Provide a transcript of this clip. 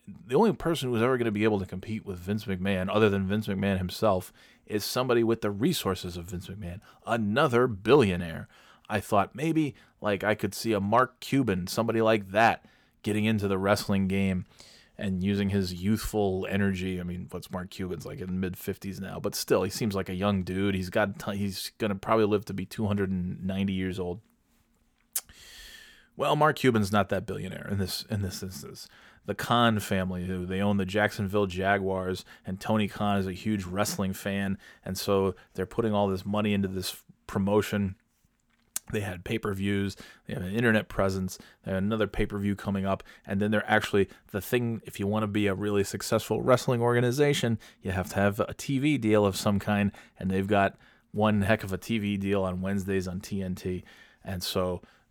the only person who's ever going to be able to compete with Vince McMahon other than Vince McMahon himself is somebody with the resources of Vince McMahon, another billionaire. I thought maybe like I could see a Mark Cuban, somebody like that, getting into the wrestling game and using his youthful energy. I mean, what's Mark Cuban's like in the mid-fifties now? But still, he seems like a young dude. He's got t- he's gonna probably live to be two hundred and ninety years old. Well, Mark Cuban's not that billionaire in this in this instance. The Khan family, who they own the Jacksonville Jaguars, and Tony Khan is a huge wrestling fan, and so they're putting all this money into this promotion. They had pay per views. They have an internet presence. They have another pay per view coming up. And then they're actually the thing if you want to be a really successful wrestling organization, you have to have a TV deal of some kind. And they've got one heck of a TV deal on Wednesdays on TNT. And so